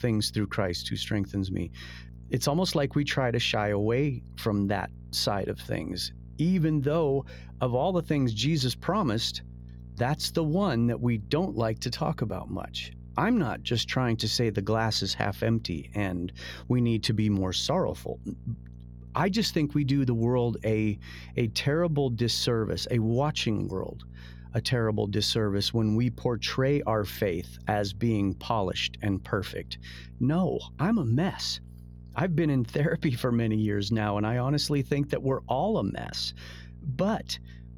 things through Christ who strengthens me. It's almost like we try to shy away from that side of things. Even though of all the things Jesus promised, that's the one that we don't like to talk about much. I'm not just trying to say the glass is half empty and we need to be more sorrowful. I just think we do the world a, a terrible disservice, a watching world a terrible disservice when we portray our faith as being polished and perfect. No, I'm a mess. I've been in therapy for many years now and I honestly think that we're all a mess. But